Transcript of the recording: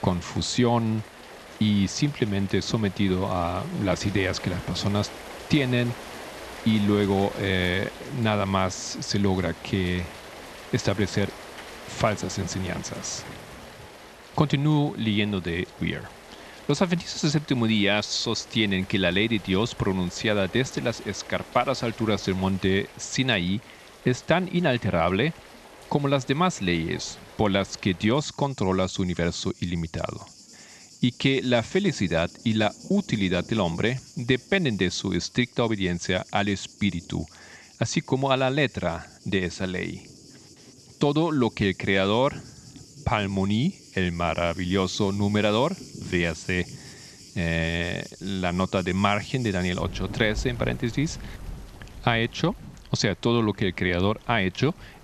confusión. Y simplemente sometido a las ideas que las personas tienen. Y luego eh, nada más se logra que establecer falsas enseñanzas. Continúo leyendo de Weir. Los adventistas del séptimo día sostienen que la ley de Dios pronunciada desde las escarpadas alturas del monte Sinaí es tan inalterable como las demás leyes por las que Dios controla su universo ilimitado. Y que la felicidad y la utilidad del hombre dependen de su estricta obediencia al Espíritu, así como a la letra de esa ley. Todo lo que el Creador, Palmoní, el maravilloso numerador, véase eh, la nota de margen de Daniel 8.13, en paréntesis, ha hecho, o sea, todo lo que el Creador ha hecho,